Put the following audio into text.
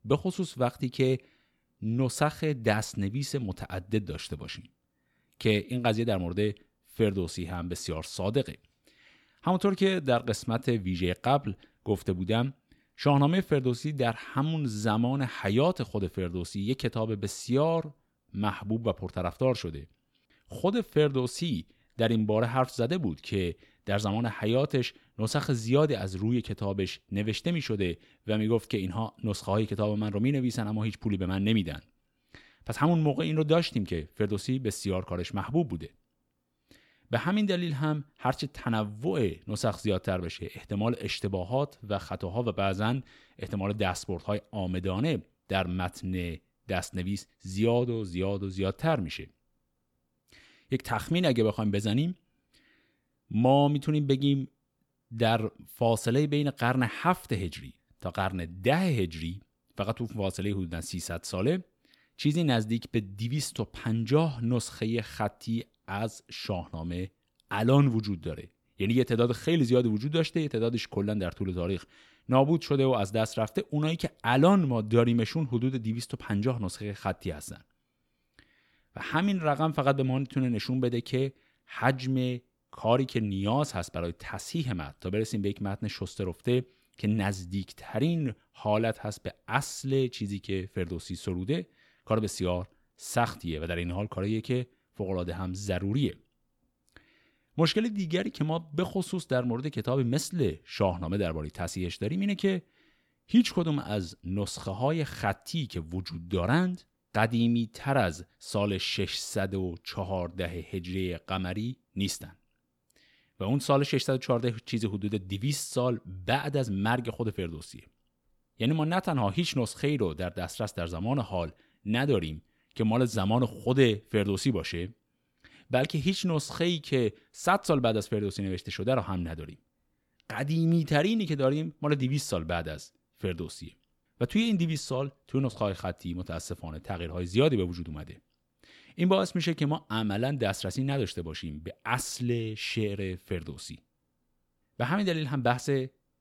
به خصوص وقتی که نسخ دستنویس متعدد داشته باشیم که این قضیه در مورد فردوسی هم بسیار صادقه همونطور که در قسمت ویژه قبل گفته بودم شاهنامه فردوسی در همون زمان حیات خود فردوسی یک کتاب بسیار محبوب و پرطرفدار شده خود فردوسی در این باره حرف زده بود که در زمان حیاتش نسخ زیادی از روی کتابش نوشته می شده و می گفت که اینها نسخه های کتاب من رو می نویسن اما هیچ پولی به من نمیدن پس همون موقع این رو داشتیم که فردوسی بسیار کارش محبوب بوده به همین دلیل هم هرچه تنوع نسخ زیادتر بشه احتمال اشتباهات و خطاها و بعضا احتمال دستبورت های آمدانه در متن دستنویس زیاد و زیاد و زیادتر میشه یک تخمین اگه بخوایم بزنیم ما میتونیم بگیم در فاصله بین قرن هفت هجری تا قرن ده هجری فقط تو فاصله حدودن 300 ساله چیزی نزدیک به 250 نسخه خطی از شاهنامه الان وجود داره یعنی یه تعداد خیلی زیاد وجود داشته یه تعدادش کلا در طول تاریخ نابود شده و از دست رفته اونایی که الان ما داریمشون حدود 250 نسخه خطی هستن و همین رقم فقط به ما میتونه نشون بده که حجم کاری که نیاز هست برای تصحیح متن تا برسیم به یک متن شسته رفته که نزدیکترین حالت هست به اصل چیزی که فردوسی سروده کار بسیار سختیه و در این حال کاریه که فوقالعاده هم ضروریه مشکل دیگری که ما بخصوص در مورد کتاب مثل شاهنامه درباره تصحیحش داریم اینه که هیچ کدوم از نسخه های خطی که وجود دارند قدیمی تر از سال 614 هجری قمری نیستند و اون سال 614 چیز حدود 200 سال بعد از مرگ خود فردوسیه یعنی ما نه تنها هیچ نسخه ای رو در دسترس در زمان حال نداریم که مال زمان خود فردوسی باشه بلکه هیچ نسخه ای که 100 سال بعد از فردوسی نوشته شده رو هم نداریم قدیمی ترینی که داریم مال 200 سال بعد از فردوسیه و توی این 200 سال توی نسخه های خطی متاسفانه تغییرهای زیادی به وجود اومده این باعث میشه که ما عملا دسترسی نداشته باشیم به اصل شعر فردوسی به همین دلیل هم بحث